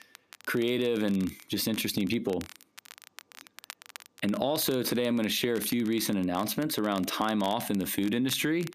creative, and just interesting people. And also, today I'm going to share a few recent announcements around time off in the food industry